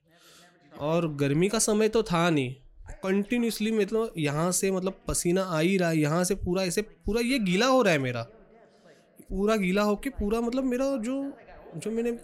और गर्मी का समय तो था नहीं कंटिन्यूसली तो यहाँ से मतलब पसीना आ ही रहा है यहाँ से पूरा ऐसे पूरा ये गीला हो रहा है मेरा पूरा गीला होकर पूरा मतलब मेरा जो जो मैंने